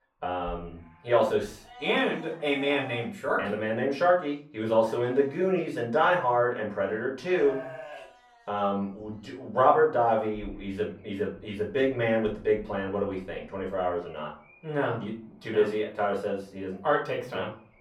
Um, he also s- and a man named Sharky. And a man named Sharky. He was also in The Goonies and Die Hard and Predator Two. Um, Robert Davi. He's a he's a he's a big man with the big plan. What do we think? Twenty four hours or not? No. You, too no. busy. Tyler says he doesn't. Art takes time. No.